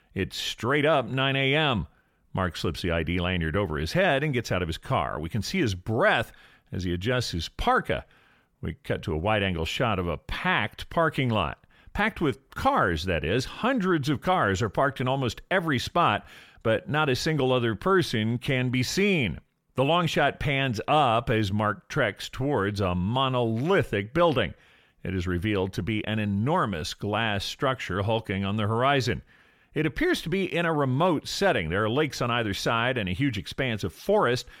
It's straight up 9 a.m. Mark slips the ID lanyard over his head and gets out of his car. We can see his breath as he adjusts his parka. We cut to a wide angle shot of a packed parking lot. Packed with cars, that is. Hundreds of cars are parked in almost every spot, but not a single other person can be seen. The long shot pans up as Mark treks towards a monolithic building. It is revealed to be an enormous glass structure hulking on the horizon. It appears to be in a remote setting. There are lakes on either side and a huge expanse of forest